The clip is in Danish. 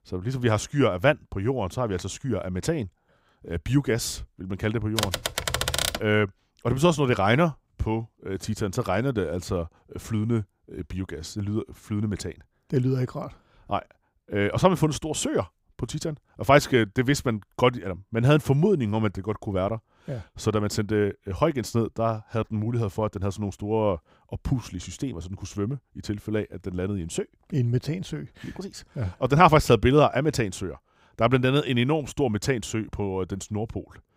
Så ligesom vi har skyer af vand på jorden, så har vi altså skyer af metan. Biogas, vil man kalde det på jorden. Og det betyder også, når det regner på Titan, så regner det altså flydende biogas. Det lyder flydende metan. Det lyder ikke rart. Nej. Og så har man fundet store søer, på Titan. Og faktisk det vidste man godt, altså, man havde en formodning om, at det godt kunne være der. Ja. Så da man sendte højgens ned, der havde den mulighed for, at den havde sådan nogle store og puslige systemer, så den kunne svømme i tilfælde af, at den landede i en sø. En metansø. Præcis. Ja. Og den har faktisk taget billeder af metansøer. Der er blandt andet en enorm stor metansø på den nordpol,